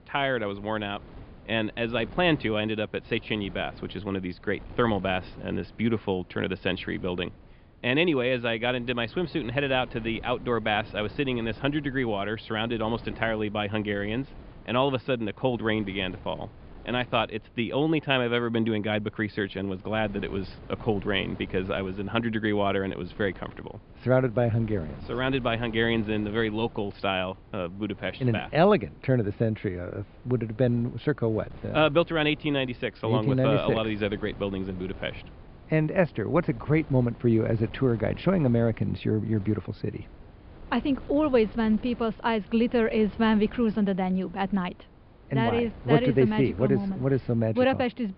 tired. I was worn out. And as I planned to, I ended up at Secheny Bath, which is one of these great thermal baths and this beautiful turn of the century building. And anyway, as I got into my swimsuit and headed out to the outdoor baths, I was sitting in this hundred degree water, surrounded almost entirely by Hungarians. And all of a sudden, the cold rain began to fall. And I thought, it's the only time I've ever been doing guidebook research and was glad that it was a cold rain because I was in 100-degree water and it was very comfortable. Surrounded by Hungarians. Surrounded by Hungarians in the very local style of uh, Budapest. In path. an elegant turn of the century, uh, would it have been circa what? The, uh, built around 1896, 1896. along with uh, a lot of these other great buildings in Budapest. And Esther, what's a great moment for you as a tour guide, showing Americans your, your beautiful city? I think always when people's eyes glitter is when we cruise on the Danube at night. And that why? Is, that what do is they a magical see? What, moment. Is, what is so magic? Budapest is